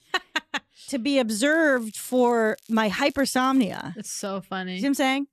to be observed for my hypersomnia. It's so funny. You see what I'm saying?